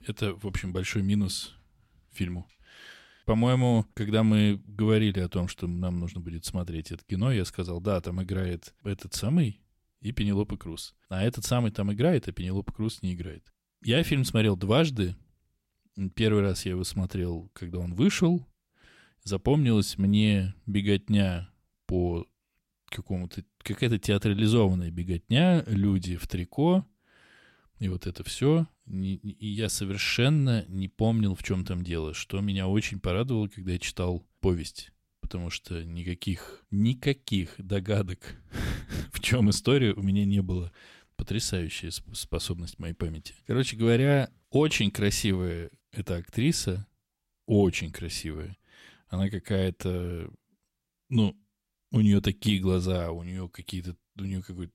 Это, в общем, большой минус фильму. По-моему, когда мы говорили о том, что нам нужно будет смотреть это кино, я сказал, да, там играет этот самый и Пенелопа Крус, а этот самый там играет, а Пенелопа Крус не играет. Я фильм смотрел дважды. Первый раз я его смотрел, когда он вышел, запомнилось мне беготня по какому-то какая-то театрализованная беготня люди в трико и вот это все. И я совершенно не помнил, в чем там дело, что меня очень порадовало, когда я читал повесть. Потому что никаких, никаких догадок, в чем история, у меня не было. Потрясающая способность моей памяти. Короче говоря, очень красивая эта актриса. Очень красивая. Она какая-то... Ну, у нее такие глаза, у нее какие-то... У нее